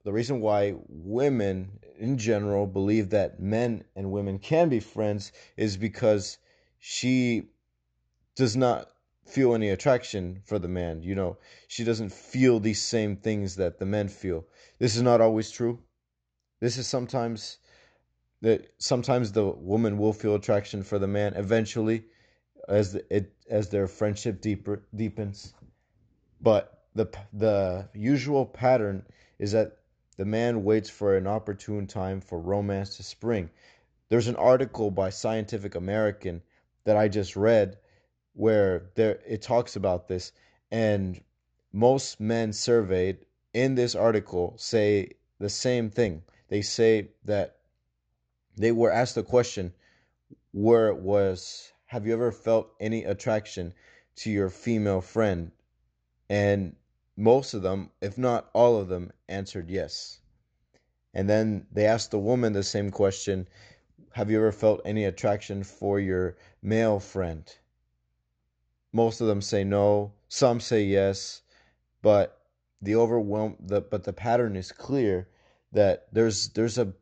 the reason why women in general believe that men and women can be friends is because she does not feel any attraction for the man you know she doesn't feel these same things that the men feel this is not always true this is sometimes that sometimes the woman will feel attraction for the man eventually as it as their friendship deeper, deepens but the the usual pattern is that the man waits for an opportune time for romance to spring. There's an article by Scientific American that I just read where there, it talks about this. And most men surveyed in this article say the same thing. They say that they were asked the question where it was Have you ever felt any attraction to your female friend? And most of them, if not all of them, answered "Yes." and then they asked the woman the same question, "Have you ever felt any attraction for your male friend?" Most of them say no, some say yes, but the, the but the pattern is clear that there's there's a